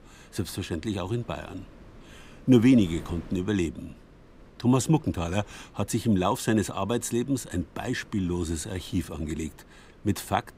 selbstverständlich auch in Bayern. Nur wenige konnten überleben. Thomas Muckenthaler hat sich im Lauf seines Arbeitslebens ein beispielloses Archiv angelegt. Mit